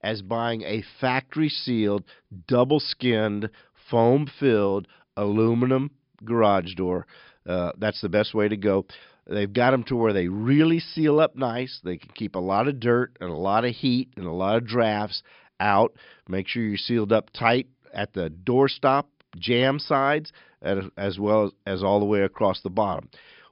as buying a factory sealed double skinned foam filled aluminum garage door uh, that's the best way to go they've got them to where they really seal up nice they can keep a lot of dirt and a lot of heat and a lot of drafts out make sure you're sealed up tight at the door stop jam sides as well as all the way across the bottom